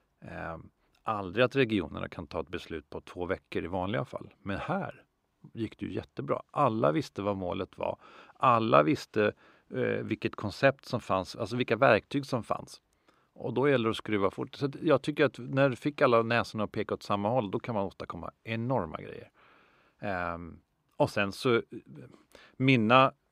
Eh, aldrig att regionerna kan ta ett beslut på två veckor i vanliga fall. Men här gick det ju jättebra. Alla visste vad målet var. Alla visste eh, vilket koncept som fanns, alltså vilka verktyg som fanns. Och då gäller det att skruva fort. Så Jag tycker att när du fick alla näsorna och peka åt samma håll då kan man ofta komma enorma grejer. Eh, och sen så... Mina,